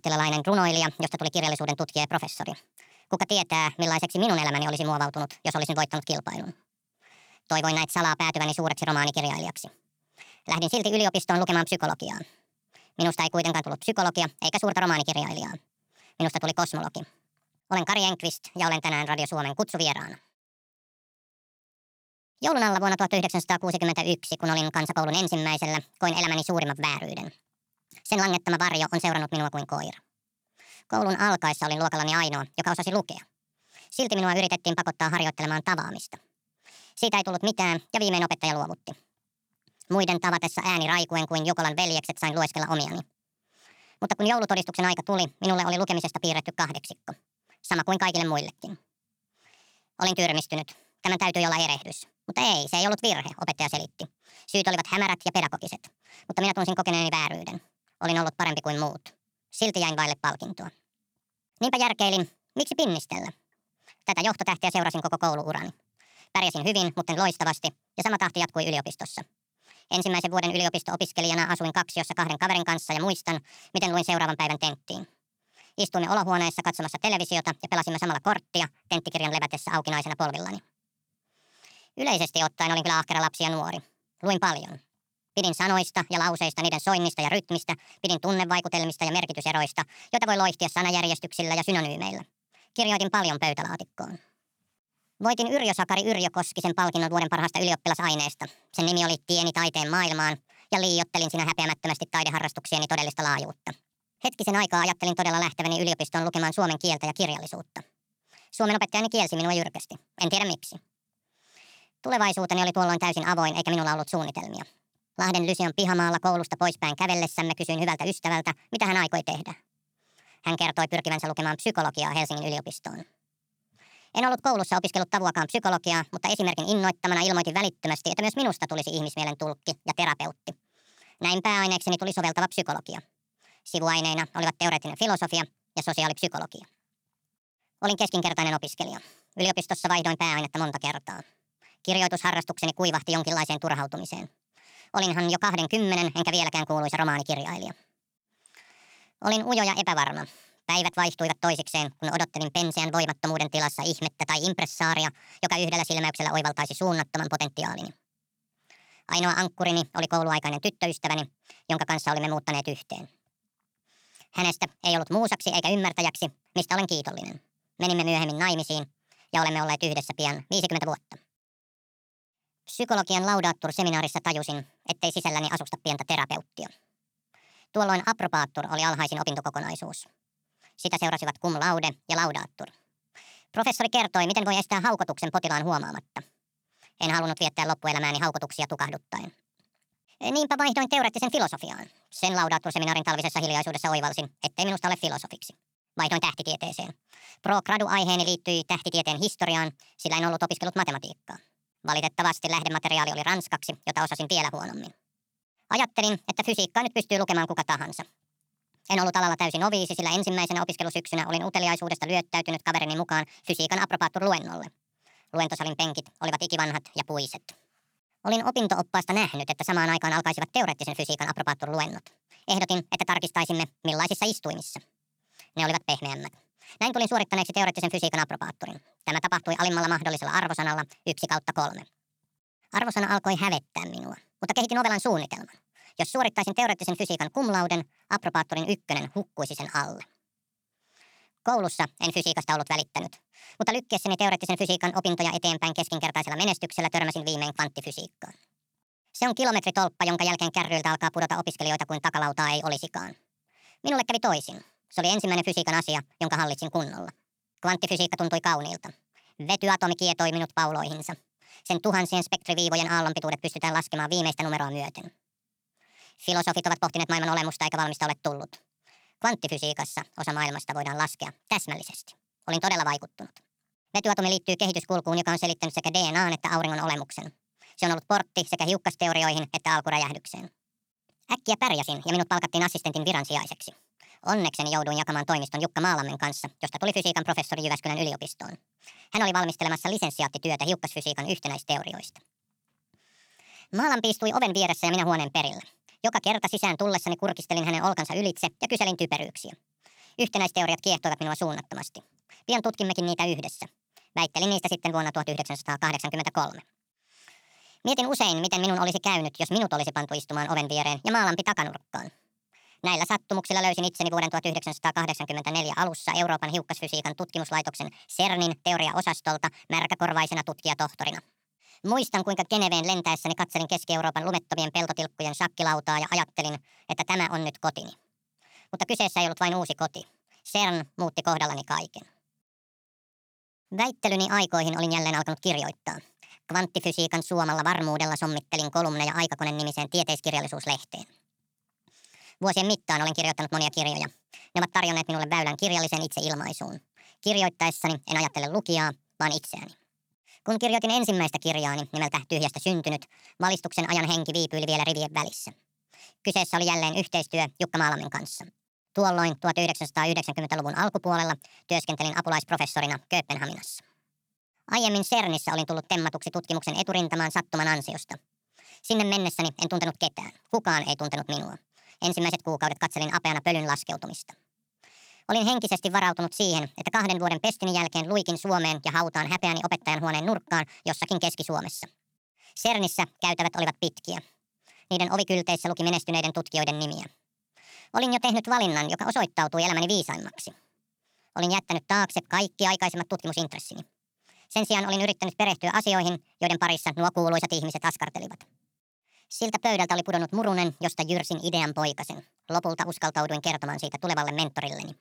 runoilija, josta tuli kirjallisuuden tutkija ja professori. Kuka tietää, millaiseksi minun elämäni olisi muovautunut, jos olisin voittanut kilpailun? toivoin näet salaa päätyväni suureksi romaanikirjailijaksi. Lähdin silti yliopistoon lukemaan psykologiaa. Minusta ei kuitenkaan tullut psykologia eikä suurta romaanikirjailijaa. Minusta tuli kosmologi. Olen Kari Enqvist ja olen tänään Radio Suomen kutsuvieraana. Joulun alla vuonna 1961, kun olin kansakoulun ensimmäisellä, koin elämäni suurimman vääryyden. Sen langettama varjo on seurannut minua kuin koira. Koulun alkaessa olin luokallani ainoa, joka osasi lukea. Silti minua yritettiin pakottaa harjoittelemaan tavaamista. Siitä ei tullut mitään ja viimein opettaja luovutti. Muiden tavatessa ääni raikuen kuin Jukolan veljekset sain lueskella omiani. Mutta kun joulutodistuksen aika tuli, minulle oli lukemisesta piirretty kahdeksikko. Sama kuin kaikille muillekin. Olin tyrmistynyt. Tämän täytyy olla erehdys. Mutta ei, se ei ollut virhe, opettaja selitti. Syyt olivat hämärät ja pedagogiset. Mutta minä tunsin kokeneeni vääryyden. Olin ollut parempi kuin muut. Silti jäin vaille palkintoa. Niinpä järkeilin. Miksi pinnistellä? Tätä johtotähteä seurasin koko kouluurani. Pärjäsin hyvin, mutta loistavasti, ja sama tahti jatkui yliopistossa. Ensimmäisen vuoden yliopisto-opiskelijana asuin kaksiossa kahden kaverin kanssa ja muistan, miten luin seuraavan päivän tenttiin. Istuimme olohuoneessa katsomassa televisiota ja pelasimme samalla korttia tenttikirjan levätessä aukinaisena polvillani. Yleisesti ottaen olin kyllä ahkera lapsi ja nuori. Luin paljon. Pidin sanoista ja lauseista, niiden soinnista ja rytmistä, pidin tunnevaikutelmista ja merkityseroista, joita voi loihtia sanajärjestyksillä ja synonyymeillä. Kirjoitin paljon pöytälaatikkoon. Voitin Yrjö Sakari Yrjö palkinnon vuoden parhaasta ylioppilasaineesta. Sen nimi oli Tieni taiteen maailmaan ja liiottelin sinä häpeämättömästi taideharrastuksieni todellista laajuutta. Hetkisen aikaa ajattelin todella lähteväni yliopistoon lukemaan suomen kieltä ja kirjallisuutta. Suomen opettajani kielsi minua jyrkästi. En tiedä miksi. Tulevaisuuteni oli tuolloin täysin avoin eikä minulla ollut suunnitelmia. Lahden lyseon pihamaalla koulusta poispäin kävellessämme kysyin hyvältä ystävältä, mitä hän aikoi tehdä. Hän kertoi pyrkivänsä lukemaan psykologiaa Helsingin yliopistoon. En ollut koulussa opiskellut tavuakaan psykologiaa, mutta esimerkin innoittamana ilmoitin välittömästi, että myös minusta tulisi ihmismielen tulkki ja terapeutti. Näin pääaineekseni tuli soveltava psykologia. Sivuaineina olivat teoreettinen filosofia ja sosiaalipsykologia. Olin keskinkertainen opiskelija. Yliopistossa vaihdoin pääainetta monta kertaa. Kirjoitusharrastukseni kuivahti jonkinlaiseen turhautumiseen. Olinhan jo 20 enkä vieläkään kuuluisa romaanikirjailija. Olin ujo ja epävarma. Päivät vaihtuivat toisikseen, kun odottelin penseän voimattomuuden tilassa ihmettä tai impressaaria, joka yhdellä silmäyksellä oivaltaisi suunnattoman potentiaalini. Ainoa ankkurini oli kouluaikainen tyttöystäväni jonka kanssa olimme muuttaneet yhteen. Hänestä ei ollut muusaksi eikä ymmärtäjäksi, mistä olen kiitollinen. Menimme myöhemmin naimisiin ja olemme olleet yhdessä pian 50 vuotta. Psykologian laudaattur-seminaarissa tajusin, ettei sisälläni asusta pientä terapeuttia. Tuolloin apropaattur oli alhaisin opintokokonaisuus. Sitä seurasivat kum laude ja laudaattur. Professori kertoi, miten voi estää haukotuksen potilaan huomaamatta. En halunnut viettää loppuelämääni haukotuksia tukahduttaen. Niinpä vaihdoin teoreettisen filosofiaan. Sen laudaattur seminaarin talvisessa hiljaisuudessa oivalsin, ettei minusta ole filosofiksi. Vaihdoin tähtitieteeseen. Pro-gradu-aiheeni liittyi tähtitieteen historiaan, sillä en ollut opiskellut matematiikkaa. Valitettavasti lähdemateriaali oli ranskaksi, jota osasin vielä huonommin. Ajattelin, että fysiikkaa nyt pystyy lukemaan kuka tahansa. En ollut alalla täysin noviisi, sillä ensimmäisenä opiskelusyksynä olin uteliaisuudesta lyöttäytynyt kaverini mukaan fysiikan apropaattur luennolle. Luentosalin penkit olivat ikivanhat ja puiset. Olin opintooppaasta nähnyt, että samaan aikaan alkaisivat teoreettisen fysiikan apropaattur Ehdotin, että tarkistaisimme, millaisissa istuimissa. Ne olivat pehmeämmät. Näin tulin suorittaneeksi teoreettisen fysiikan apropaatturin. Tämä tapahtui alimmalla mahdollisella arvosanalla 1 kautta kolme. Arvosana alkoi hävettää minua, mutta kehitin ovelan suunnitelman. Jos suorittaisin teoreettisen fysiikan kumlauden, Apropaattorin ykkönen hukkuisi sen alle. Koulussa en fysiikasta ollut välittänyt, mutta lykkäessäni teoreettisen fysiikan opintoja eteenpäin keskinkertaisella menestyksellä törmäsin viimein kvanttifysiikkaan. Se on kilometritolppa, jonka jälkeen kärryiltä alkaa pudota opiskelijoita kuin takalautaa ei olisikaan. Minulle kävi toisin. Se oli ensimmäinen fysiikan asia, jonka hallitsin kunnolla. Kvanttifysiikka tuntui kauniilta. Vetyatomi kietoi minut pauloihinsa. Sen tuhansien spektriviivojen aallonpituudet pystytään laskemaan viimeistä numeroa myöten. Filosofit ovat pohtineet maailman olemusta eikä valmista ole tullut. Kvanttifysiikassa osa maailmasta voidaan laskea täsmällisesti. Olin todella vaikuttunut. Vetyatomi liittyy kehityskulkuun, joka on selittänyt sekä DNAn että auringon olemuksen, se on ollut portti sekä hiukkasteorioihin että alkuräjähdykseen. Äkkiä pärjäsin ja minut palkattiin assistentin viran sijaiseksi. Onnekseni jouduin jakamaan toimiston Jukka Maalammen kanssa, josta tuli fysiikan professori Jyväskylän yliopistoon. Hän oli valmistelemassa lisenssiaattityötä hiukkasfysiikan yhtenäisteorioista. Maalampi istui oven vieressä ja minä huoneen perillä. Joka kerta sisään tullessani kurkistelin hänen olkansa ylitse ja kyselin typeryyksiä. Yhtenäisteoriat kiehtoivat minua suunnattomasti. Pian tutkimmekin niitä yhdessä. Väittelin niistä sitten vuonna 1983. Mietin usein, miten minun olisi käynyt, jos minut olisi pantu istumaan oven viereen ja maalampi takanurkkaan. Näillä sattumuksilla löysin itseni vuoden 1984 alussa Euroopan hiukkasfysiikan tutkimuslaitoksen CERNin teoriaosastolta märkäkorvaisena tutkijatohtorina. Muistan, kuinka Geneveen lentäessäni katselin Keski-Euroopan lumettomien peltotilkkujen sakkilautaa ja ajattelin, että tämä on nyt kotini. Mutta kyseessä ei ollut vain uusi koti. CERN muutti kohdallani kaiken. Väittelyni aikoihin olin jälleen alkanut kirjoittaa. Kvanttifysiikan suomalla varmuudella sommittelin kolumne- ja aikakonen nimiseen tieteiskirjallisuuslehteen. Vuosien mittaan olen kirjoittanut monia kirjoja. Ne ovat tarjonneet minulle väylän kirjalliseen itseilmaisuun. Kirjoittaessani en ajattele lukijaa, vaan itseäni. Kun kirjoitin ensimmäistä kirjaani nimeltä Tyhjästä syntynyt – valistuksen ajan henki viipyili vielä rivien välissä. Kyseessä oli jälleen yhteistyö Jukka Maalammen kanssa. Tuolloin 1990-luvun alkupuolella työskentelin apulaisprofessorina Kööpenhaminassa. Aiemmin Sernissä olin tullut temmatuksi tutkimuksen eturintamaan sattuman ansiosta. Sinne mennessäni en tuntenut ketään. Kukaan ei tuntenut minua, Ensimmäiset kuukaudet katselin apeana pölyn laskeutumista. Olin henkisesti varautunut siihen, että kahden vuoden pestini jälkeen luikin Suomeen ja hautaan häpeäni opettajan huoneen nurkkaan jossakin Keski-Suomessa. Sernissä käytävät olivat pitkiä. Niiden ovikylteissä luki menestyneiden tutkijoiden nimiä. Olin jo tehnyt valinnan, joka osoittautui elämäni viisaimmaksi – olin jättänyt taakse kaikki aikaisemmat tutkimusintressini. Sen sijaan olin yrittänyt perehtyä asioihin, joiden parissa nuo kuuluisat ihmiset askartelivat. Siltä pöydältä oli pudonnut murunen, josta jyrsin idean poikasen. Lopulta uskaltauduin kertomaan siitä tulevalle mentorilleni.